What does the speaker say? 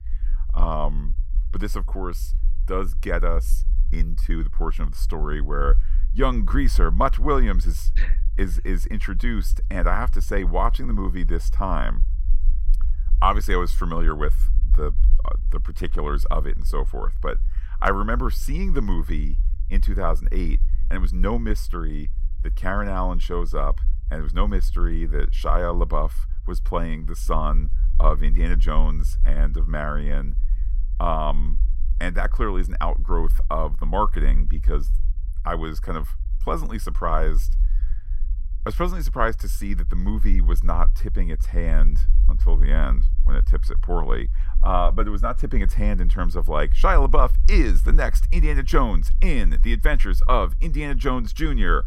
Um, but this, of course, does get us into the portion of the story where Young Greaser, Much Williams, is is is introduced. And I have to say, watching the movie this time, obviously, I was familiar with the uh, the particulars of it and so forth. But I remember seeing the movie in two thousand eight, and it was no mystery that Karen Allen shows up. And it was no mystery that Shia LaBeouf was playing the son of Indiana Jones and of Marion. Um, and that clearly is an outgrowth of the marketing because I was kind of pleasantly surprised. I was pleasantly surprised to see that the movie was not tipping its hand until the end, when it tips it poorly. Uh, but it was not tipping its hand in terms of like Shia LaBeouf is the next Indiana Jones in the Adventures of Indiana Jones Junior.